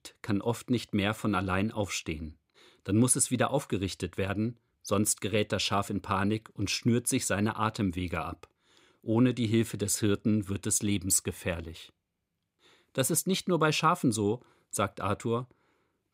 kann oft nicht mehr von allein aufstehen. Dann muss es wieder aufgerichtet werden, sonst gerät das Schaf in Panik und schnürt sich seine Atemwege ab. Ohne die Hilfe des Hirten wird es lebensgefährlich. Das ist nicht nur bei Schafen so, sagt Arthur,